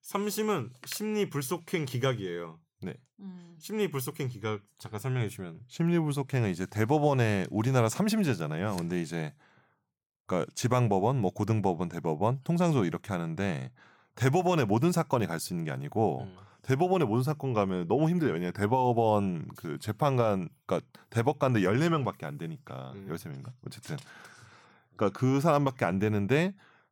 (3심은) 심리불속행 기각이에요. 네. 음. 심리불속행 기각, 잠깐 설명해 주시면. 심리불속행은 이제 대법원의 우리나라 삼심제잖아요. 근데 이제, 그까 그러니까 지방법원, 뭐 고등법원, 대법원, 통상적으로 이렇게 하는데, 대법원의 모든 사건이 갈수 있는 게 아니고, 음. 대법원의 모든 사건 가면 너무 힘들어요. 왜냐면 대법원, 그 재판관, 그니까 대법관들 14명 밖에 안 되니까, 음. 13명인가? 어쨌든. 그니까 그 사람밖에 안 되는데,